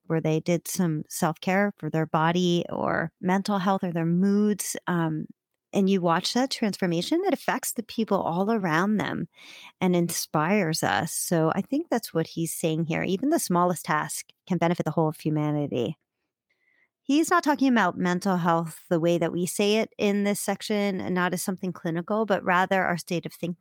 where they did some self care for their body or mental health or their moods, um, and you watch that transformation, it affects the people all around them and inspires us. So I think that's what he's saying here. Even the smallest task can benefit the whole of humanity. He's not talking about mental health the way that we say it in this section, and not as something clinical, but rather our state of